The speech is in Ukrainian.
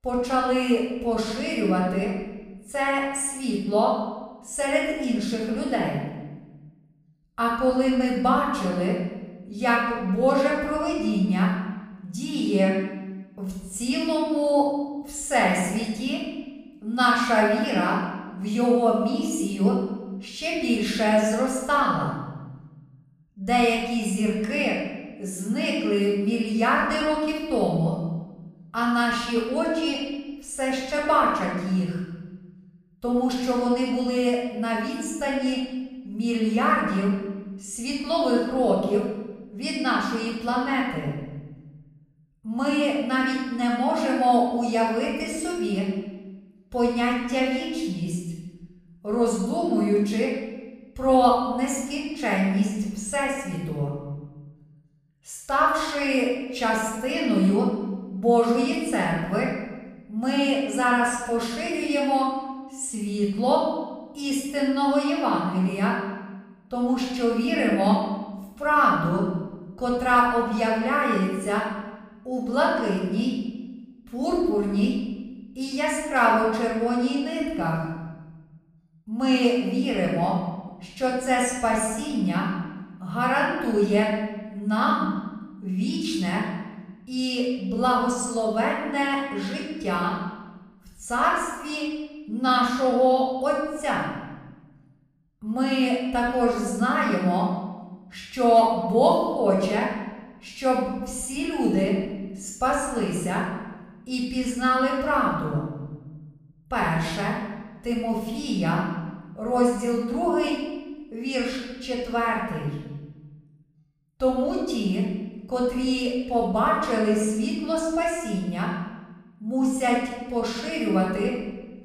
почали поширювати це світло серед інших людей. А коли ми бачили, як Боже проведіння діє в цілому Всесвіті, наша віра в Його місію ще більше зростала. Деякі зірки. Зникли мільярди років тому, а наші очі все ще бачать їх, тому що вони були на відстані мільярдів світлових років від нашої планети. Ми навіть не можемо уявити собі поняття вічність, роздумуючи про нескінченність Всесвіту. Ставши частиною Божої церкви, ми зараз поширюємо світло істинного Євангелія, тому що віримо в правду, котра об'являється у блакитній, пурпурній і яскраво червоній нитках. Ми віримо, що це спасіння гарантує. Нам вічне і благословенне життя в царстві нашого Отця. Ми також знаємо, що Бог хоче, щоб всі люди спаслися і пізнали правду. Перше Тимофія, розділ другий, вірш четвертий. Тому ті, котрі побачили світло спасіння, мусять поширювати